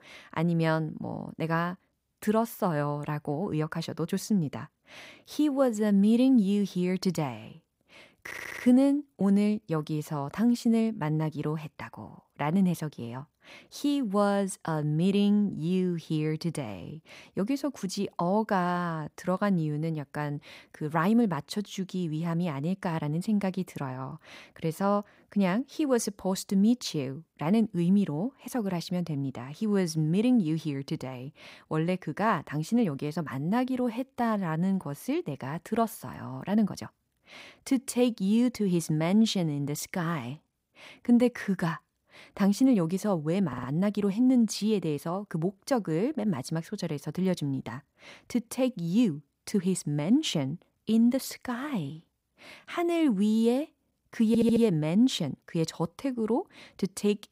아니면 뭐 내가 들었어요라고 의역하셔도 좋습니다. He was meeting you here today. 그는 오늘 여기에서 당신을 만나기로 했다고라는 해석이에요. He was a meeting you here today 여기서 굳이 어가 들어간 이유는 약간 그 라임을 맞춰주기 위함이 아닐까라는 생각이 들어요 그래서 그냥 he was supposed to meet you 라는 의미로 해석을 하시면 됩니다 he was meeting you here today 원래 그가 당신을 여기에서 만나기로 했다 라는 것을 내가 들었어요 라는 거죠 (to take you to his mansion in the sky) 근데 그가 당신을 여기서 왜 만나기로 했는지에 대해서 그 목적을 맨 마지막 소절에서 들려줍니다. To take you to his mansion in the sky. 하늘 위에 그의 mansion, 그의 저택으로 to take